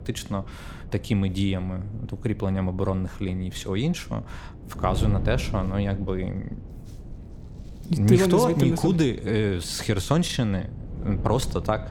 такими діями, укріпленням оборонних ліній і всього іншого, вказує на те, що ну якби. І ти ніхто, не нікуди мене. з Херсонщини просто так